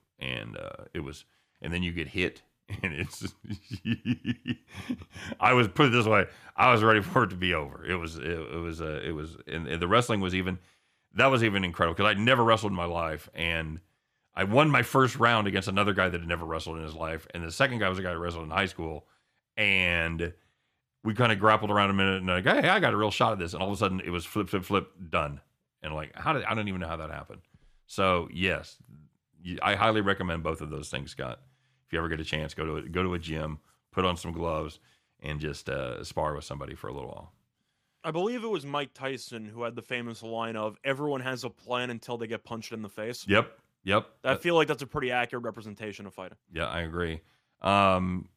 and uh, it was. And then you get hit. And it's, I was put this way. I was ready for it to be over. It was, it was, it was, uh, it was and, and the wrestling was even, that was even incredible because I'd never wrestled in my life. And I won my first round against another guy that had never wrestled in his life. And the second guy was a guy who wrestled in high school and we kind of grappled around a minute and like, Hey, I got a real shot at this. And all of a sudden it was flip, flip, flip done. And like, how did, I don't even know how that happened. So yes, I highly recommend both of those things, Scott. If you ever get a chance, go to a, go to a gym, put on some gloves, and just uh, spar with somebody for a little while. I believe it was Mike Tyson who had the famous line of "Everyone has a plan until they get punched in the face." Yep, yep. I uh, feel like that's a pretty accurate representation of fighting. Yeah, I agree. Um,